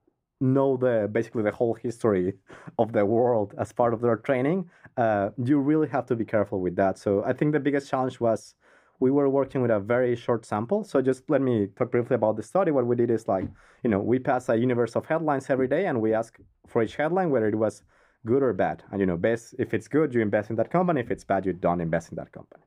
Know the basically the whole history of the world as part of their training. Uh, you really have to be careful with that. So, I think the biggest challenge was we were working with a very short sample. So, just let me talk briefly about the study. What we did is like, you know, we pass a universe of headlines every day and we ask for each headline whether it was good or bad. And, you know, best if it's good, you invest in that company. If it's bad, you don't invest in that company